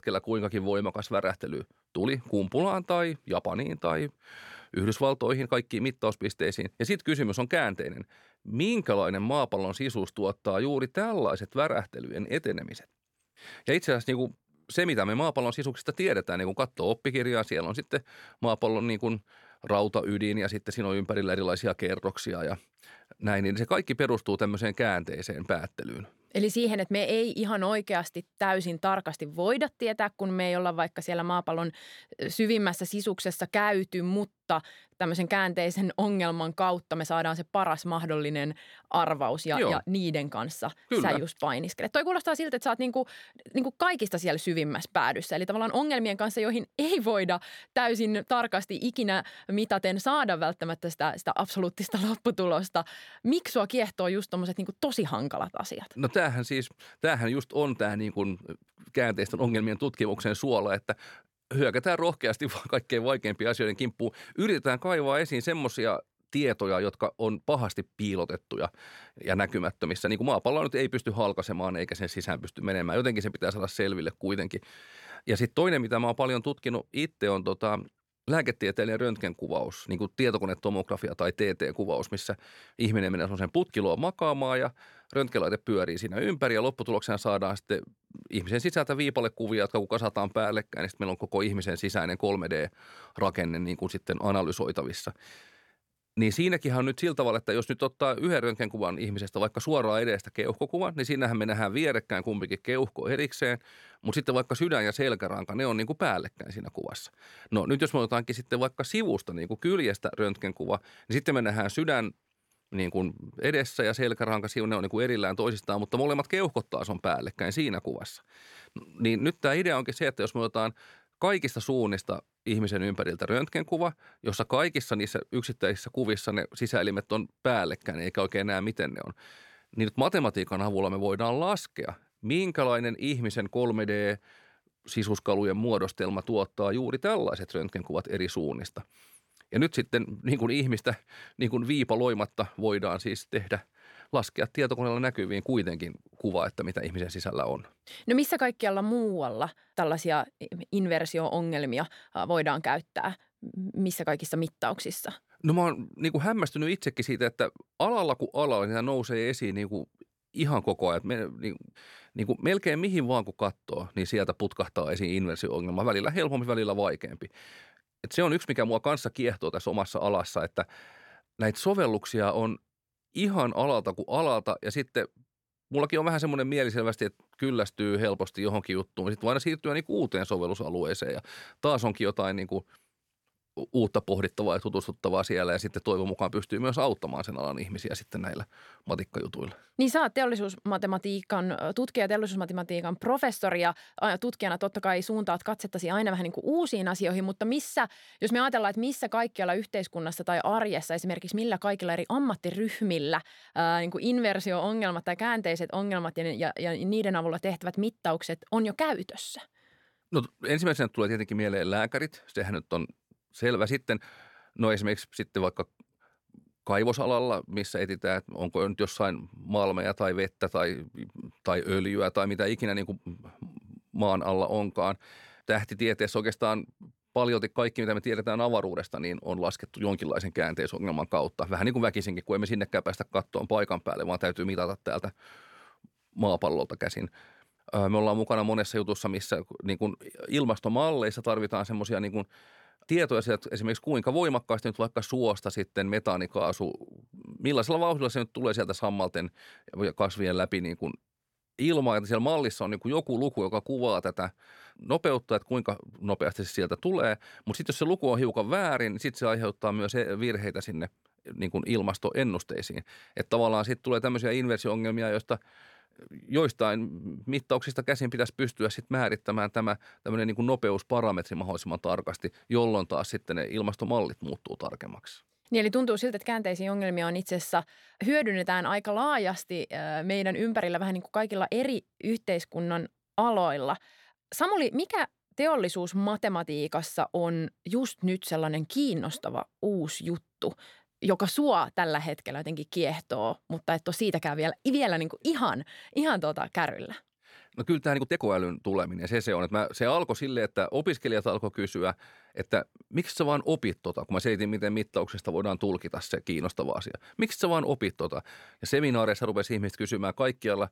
kuinkakin voimakas värähtely tuli Kumpulaan tai Japaniin tai Yhdysvaltoihin, kaikkiin mittauspisteisiin. Ja sitten kysymys on käänteinen. Minkälainen maapallon sisus tuottaa juuri tällaiset värähtelyjen etenemiset? Ja itse asiassa niin se, mitä me maapallon sisuksista tiedetään, niin kun katsoo oppikirjaa, siellä on sitten maapallon niin kuin rautaydin ja sitten siinä on ympärillä erilaisia kerroksia ja näin, niin se kaikki perustuu tämmöiseen käänteiseen päättelyyn. Eli siihen, että me ei ihan oikeasti täysin tarkasti voida tietää, kun me ei olla vaikka siellä maapallon syvimmässä sisuksessa käyty, mutta tämmöisen käänteisen ongelman kautta me saadaan se paras mahdollinen arvaus ja, ja niiden kanssa Kyllä. sä just painiskelet. Toi kuulostaa siltä, että sä oot niin kuin, niin kuin kaikista siellä syvimmässä päädyssä, eli tavallaan ongelmien kanssa, joihin ei voida täysin tarkasti ikinä mitaten saada välttämättä sitä, sitä absoluuttista lopputulosta. Miksi sua kiehtoo just tommoset niin kuin tosi hankalat asiat? No tämähän siis, tämähän just on tämä käänteistön käänteisten ongelmien tutkimuksen suola, että Hyökätään rohkeasti kaikkein vaikeimpia asioiden kimppuun. Yritetään kaivaa esiin semmoisia tietoja, jotka on pahasti piilotettuja ja näkymättömissä. Niin Maapalloa nyt ei pysty halkasemaan eikä sen sisään pysty menemään. Jotenkin se pitää saada selville kuitenkin. Ja sitten toinen, mitä mä oon paljon tutkinut itse, on tota lääketieteellinen röntgenkuvaus, niin kuin tietokonetomografia tai TT-kuvaus, missä ihminen menee putkilua putkiloon makaamaan ja röntgenlaite pyörii siinä ympäri ja lopputuloksena saadaan sitten ihmisen sisältä viipalekuvia, jotka kun kasataan päällekkäin, niin sitten meillä on koko ihmisen sisäinen 3D-rakenne niin kuin sitten analysoitavissa. Niin siinäkin on nyt sillä tavalla, että jos nyt ottaa yhden röntgenkuvan ihmisestä vaikka suoraan edestä keuhkokuva, niin siinähän me nähdään vierekkään kumpikin keuhko erikseen, mutta sitten vaikka sydän ja selkäranka, ne on niinku päällekkäin siinä kuvassa. No nyt jos me ottaankin sitten vaikka sivusta, niin kuin kyljestä röntgenkuva, niin sitten me nähdään sydän niinku edessä ja selkäranka, ne on niinku erillään toisistaan, mutta molemmat keuhkot taas on päällekkäin siinä kuvassa. Niin nyt tämä idea onkin se, että jos me otetaan kaikista suunnista ihmisen ympäriltä röntgenkuva, jossa kaikissa niissä yksittäisissä kuvissa ne sisäelimet on päällekkäin eikä oikein näe miten ne on. Niin nyt matematiikan avulla me voidaan laskea, minkälainen ihmisen 3D-sisuskalujen muodostelma tuottaa juuri tällaiset röntgenkuvat eri suunnista. Ja nyt sitten niin kuin ihmistä niin kuin viipaloimatta voidaan siis tehdä laskea tietokoneella näkyviin kuitenkin kuva, että mitä ihmisen sisällä on. No missä kaikkialla muualla tällaisia inversio-ongelmia voidaan käyttää? Missä kaikissa mittauksissa? No mä oon niin kuin hämmästynyt itsekin siitä, että alalla kun alalla, niitä nousee esiin niin kuin ihan koko ajan. Niin kuin melkein mihin vaan kun katsoo, niin sieltä putkahtaa esiin inversio-ongelma. Välillä helpommin, välillä vaikeampi. Et se on yksi, mikä mua kanssa kiehtoo tässä omassa alassa, että näitä sovelluksia on ihan alalta kuin alalta ja sitten mullakin on vähän semmoinen mieli selvästi, että kyllästyy helposti johonkin juttuun. Ja sitten voi aina siirtyä niin uuteen sovellusalueeseen ja taas onkin jotain niin kuin – uutta pohdittavaa ja tutustuttavaa siellä ja sitten toivon mukaan pystyy myös auttamaan sen alan ihmisiä sitten näillä matikkajutuilla. Niin saat teollisuusmatematiikan tutkija teollisuusmatematiikan professori ja tutkijana totta kai suuntaat katsettaisiin aina vähän niin kuin uusiin asioihin, mutta missä, jos me ajatellaan, että missä kaikkialla yhteiskunnassa tai arjessa esimerkiksi millä kaikilla eri ammattiryhmillä niin kuin inversio-ongelmat tai käänteiset ongelmat ja niiden avulla tehtävät mittaukset on jo käytössä? No ensimmäisenä tulee tietenkin mieleen lääkärit, sehän nyt on Selvä. Sitten no esimerkiksi sitten vaikka kaivosalalla, missä etsitään, että onko nyt jossain malmeja tai vettä tai, tai öljyä tai mitä ikinä niin kuin maan alla onkaan. Tähtitieteessä oikeastaan te kaikki, mitä me tiedetään avaruudesta, niin on laskettu jonkinlaisen käänteisongelman kautta. Vähän niin kuin väkisinkin, kun emme sinnekään päästä kattoon paikan päälle, vaan täytyy mitata täältä maapallolta käsin. Me ollaan mukana monessa jutussa, missä niin kuin ilmastomalleissa tarvitaan semmoisia... Niin tietoja että esimerkiksi kuinka voimakkaasti nyt vaikka suosta sitten metaanikaasu, millaisella vauhdilla se nyt tulee sieltä sammalten kasvien läpi niin kuin ilma, että siellä mallissa on niin joku luku, joka kuvaa tätä nopeutta, että kuinka nopeasti se sieltä tulee. Mutta sitten jos se luku on hiukan väärin, niin sitten se aiheuttaa myös virheitä sinne niin kuin ilmastoennusteisiin. Että tavallaan sitten tulee tämmöisiä inversiongelmia, joista joistain mittauksista käsin pitäisi pystyä sit määrittämään tämä tämmöinen niin nopeusparametri mahdollisimman tarkasti, jolloin taas sitten ne ilmastomallit muuttuu tarkemmaksi. Niin eli tuntuu siltä, että käänteisiä ongelmia on itse asiassa, hyödynnetään aika laajasti meidän ympärillä vähän niin kuin kaikilla eri yhteiskunnan aloilla. Samuli, mikä teollisuusmatematiikassa on just nyt sellainen kiinnostava uusi juttu, joka sua tällä hetkellä jotenkin kiehtoo, mutta et ole siitäkään vielä, vielä niin kuin ihan, ihan tuota No kyllä tämä niin tekoälyn tuleminen, se se on, että se alkoi silleen, että opiskelijat alkoivat kysyä, että miksi sä vaan opit tota, kun mä seitin, miten mittauksesta voidaan tulkita se kiinnostava asia. Miksi sä vaan opit tota? Ja seminaareissa rupesi ihmiset kysymään, kaikkialla